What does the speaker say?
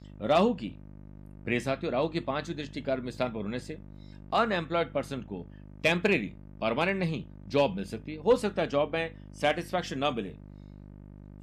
राहु की प्रिय साथियों राहु की पांचवी दृष्टि कर्म स्थान पर होने से अनएम्प्लॉयड पर्सन को टेम्परेरी परमानेंट नहीं जॉब मिल सकती है। हो सकता है जॉब में सेटिस्फैक्शन ना मिले